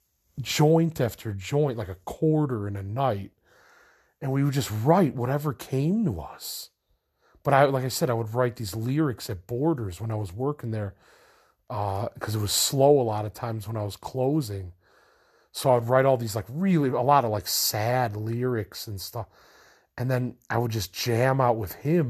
joint after joint, like a quarter in a night, and we would just write whatever came to us. But I, like I said, I would write these lyrics at Borders when I was working there, because uh, it was slow a lot of times when I was closing. So I'd write all these like really a lot of like sad lyrics and stuff, and then I would just jam out with